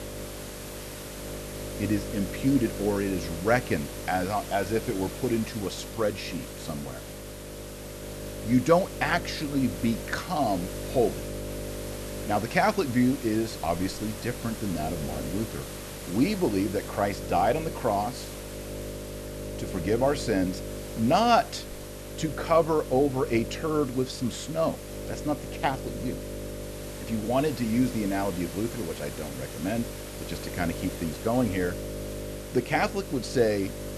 It is imputed or it is reckoned as, as if it were put into a spreadsheet somewhere. You don't actually become holy. Now, the Catholic view is obviously different than that of Martin Luther. We believe that Christ died on the cross to forgive our sins, not to cover over a turd with some snow. That's not the Catholic view. If you wanted to use the analogy of Luther, which I don't recommend, but just to kind of keep things going here, the Catholic would say